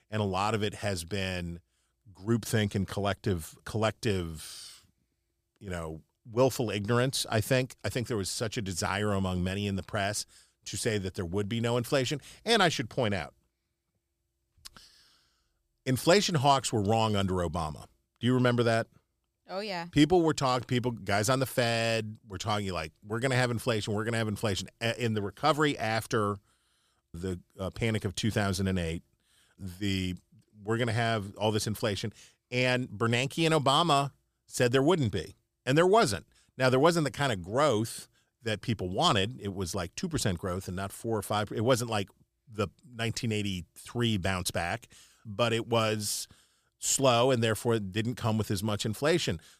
and a lot of it has been Groupthink and collective, collective, you know, willful ignorance, I think. I think there was such a desire among many in the press to say that there would be no inflation. And I should point out, inflation hawks were wrong under Obama. Do you remember that? Oh, yeah. People were talking, people, guys on the Fed were talking, you like, we're going to have inflation, we're going to have inflation. A- in the recovery after the uh, panic of 2008, the we're going to have all this inflation, and Bernanke and Obama said there wouldn't be, and there wasn't. Now there wasn't the kind of growth that people wanted. It was like two percent growth, and not four or five. It wasn't like the nineteen eighty three bounce back, but it was slow, and therefore didn't come with as much inflation.